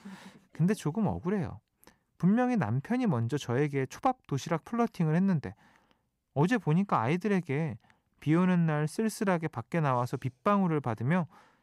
근데 조금 억울해요. 분명히 남편이 먼저 저에게 초밥 도시락 플러팅을 했는데 어제 보니까 아이들에게 비 오는 날 쓸쓸하게 밖에 나와서 빗방울을 받으며